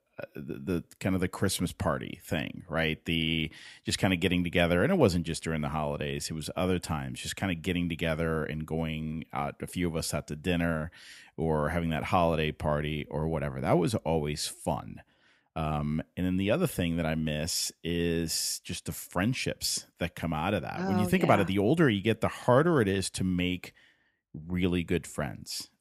The, the kind of the christmas party thing right the just kind of getting together and it wasn't just during the holidays it was other times just kind of getting together and going out a few of us out to dinner or having that holiday party or whatever that was always fun um and then the other thing that i miss is just the friendships that come out of that oh, when you think yeah. about it the older you get the harder it is to make really good friends